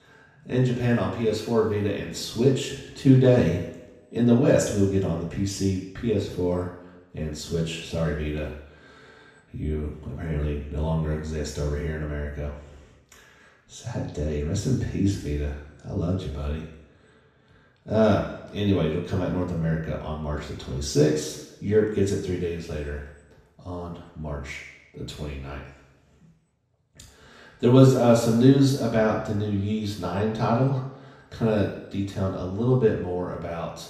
in Japan on PS4, Vita, and Switch today in the west, we'll get on the pc ps4 and switch. sorry, vita. you apparently no longer exist over here in america. sad day. rest in peace, vita. i loved you, buddy. Uh, anyway, it'll come out in north america on march the 26th. europe gets it three days later on march the 29th. there was uh, some news about the new y's 9 title. kind of detailed a little bit more about